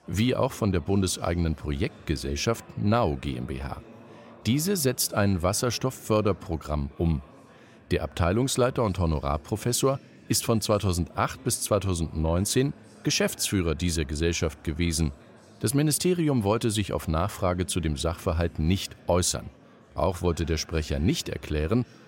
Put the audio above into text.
wie auch von der bundeseigenen Projektgesellschaft NAU GmbH. Diese setzt ein Wasserstoffförderprogramm um. Der Abteilungsleiter und Honorarprofessor ist von 2008 bis 2019 Geschäftsführer dieser Gesellschaft gewesen. Das Ministerium wollte sich auf Nachfrage zu dem Sachverhalt nicht äußern. Auch wollte der Sprecher nicht erklären,